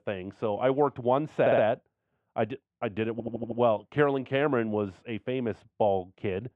thing. So I worked one set. I did. I did it well. Carolyn Cameron was a famous ball kid